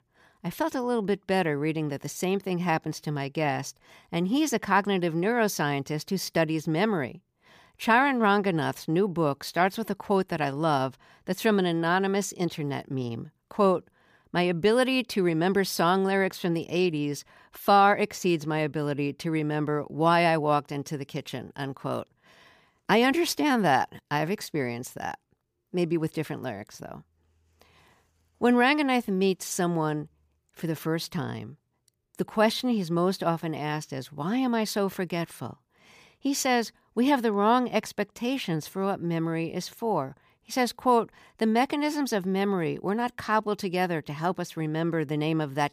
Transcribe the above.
I felt a little bit better reading that the same thing happens to my guest, and he's a cognitive neuroscientist who studies memory. Charan Ranganath's new book starts with a quote that I love that's from an anonymous internet meme. Quote, My ability to remember song lyrics from the 80s far exceeds my ability to remember why I walked into the kitchen. Unquote. I understand that. I've experienced that. Maybe with different lyrics, though. When Ranganath meets someone... For the first time the question he's most often asked is why am i so forgetful he says we have the wrong expectations for what memory is for he says quote the mechanisms of memory were not cobbled together to help us remember the name of that